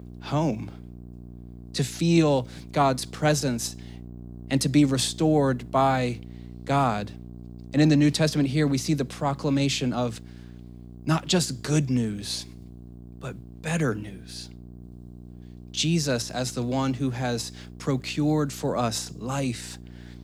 home to feel god's presence and to be restored by god and in the new testament here we see the proclamation of not just good news but better news jesus as the one who has procured for us life